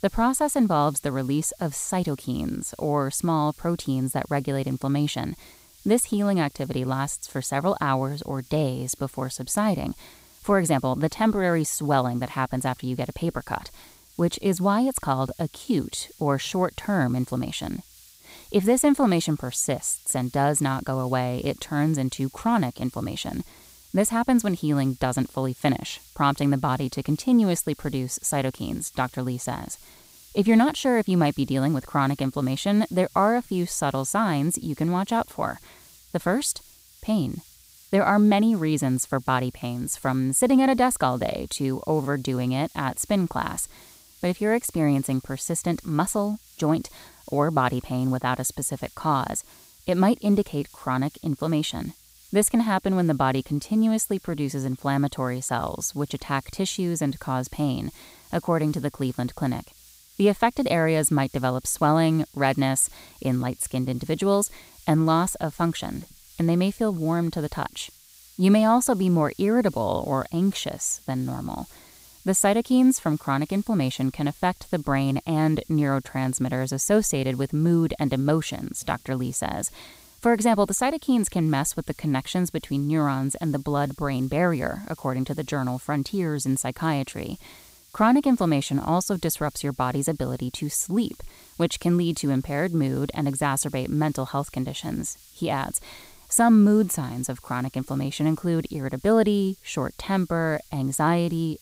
The process involves the release of cytokines, or small proteins that regulate inflammation. This healing activity lasts for several hours or days before subsiding. For example, the temporary swelling that happens after you get a paper cut, which is why it's called acute or short term inflammation. If this inflammation persists and does not go away, it turns into chronic inflammation. This happens when healing doesn't fully finish, prompting the body to continuously produce cytokines, Dr. Lee says. If you're not sure if you might be dealing with chronic inflammation, there are a few subtle signs you can watch out for. The first pain. There are many reasons for body pains, from sitting at a desk all day to overdoing it at spin class. But if you're experiencing persistent muscle, joint, or body pain without a specific cause, it might indicate chronic inflammation. This can happen when the body continuously produces inflammatory cells, which attack tissues and cause pain, according to the Cleveland Clinic. The affected areas might develop swelling, redness in light skinned individuals, and loss of function, and they may feel warm to the touch. You may also be more irritable or anxious than normal. The cytokines from chronic inflammation can affect the brain and neurotransmitters associated with mood and emotions, Dr. Lee says. For example, the cytokines can mess with the connections between neurons and the blood brain barrier, according to the journal Frontiers in Psychiatry. Chronic inflammation also disrupts your body's ability to sleep, which can lead to impaired mood and exacerbate mental health conditions. He adds Some mood signs of chronic inflammation include irritability, short temper, anxiety,